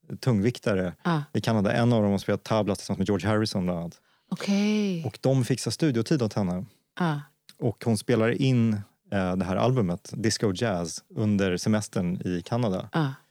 tungviktare uh. i Kanada. En av dem har spelat tablas tillsammans med George Harrison. Bland annat. Okay. Och de fixar studiotid åt henne. Uh. Och hon spelar in eh, det här albumet Disco Jazz under semestern i Kanada.